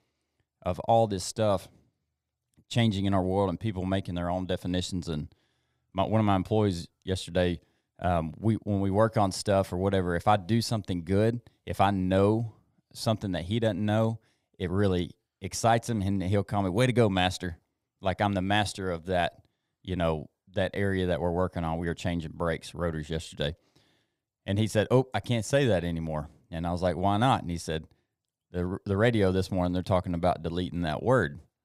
of all this stuff changing in our world and people making their own definitions. And my, one of my employees yesterday, um, we when we work on stuff or whatever, if I do something good, if I know something that he doesn't know, it really excites him and he'll call me "way to go, master," like I'm the master of that, you know. That area that we're working on, we were changing brakes rotors yesterday, and he said, "Oh, I can't say that anymore." And I was like, "Why not?" And he said, "the r- The radio this morning they're talking about deleting that word